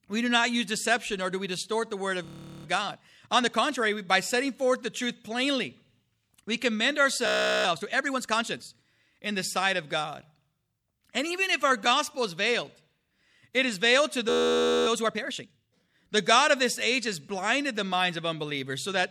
We do not use deception or do we distort the word of God. On the contrary, by setting forth the truth plainly, we commend ourselves to everyone's conscience in the sight of God. And even if our gospel is veiled, it is veiled to those who are perishing the god of this age has blinded the minds of unbelievers so that